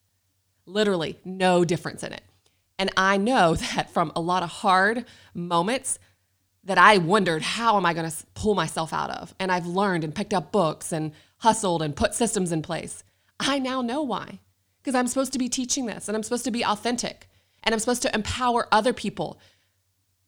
Literally, no difference in it. And I know that from a lot of hard moments that I wondered, how am I gonna pull myself out of? And I've learned and picked up books and hustled and put systems in place. I now know why. Because I'm supposed to be teaching this and I'm supposed to be authentic and I'm supposed to empower other people